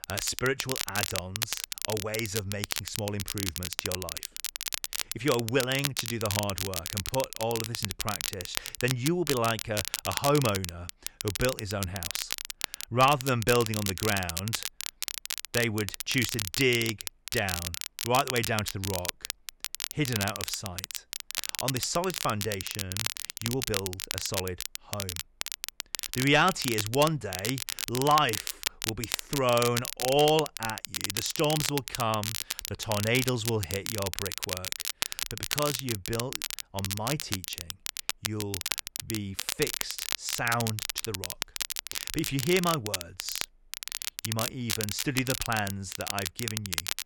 uh, spiritual add ons or ways of making small improvements to your life. If you are willing to do the hard work and put all of this into practice, then you will be like a, a homeowner who built his own house. Rather than building on the ground, they would choose to dig down, right the way down to the rock. Hidden out of sight. On this solid foundation, you will build a solid home. The reality is, one day, life will be thrown all at you. The storms will come, the tornadoes will hit your brickwork. But because you've built on my teaching, you'll be fixed sound to the rock. But if you hear my words, you might even study the plans that I've given you.